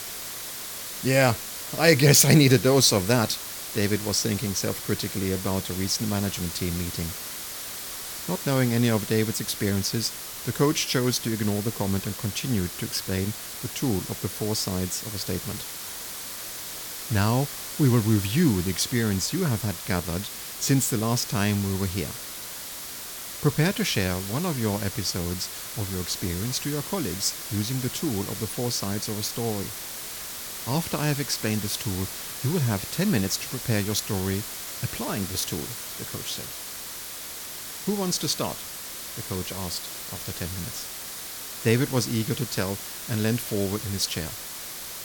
Yeah, I guess I need a dose of that, David was thinking self-critically about a recent management team meeting. Not knowing any of David's experiences, the coach chose to ignore the comment and continued to explain the tool of the four sides of a statement. Now we will review the experience you have had gathered since the last time we were here. Prepare to share one of your episodes of your experience to your colleagues using the tool of the four sides of a story. After I have explained this tool, you will have ten minutes to prepare your story applying this tool, the coach said. Who wants to start? the coach asked after ten minutes. David was eager to tell and leaned forward in his chair.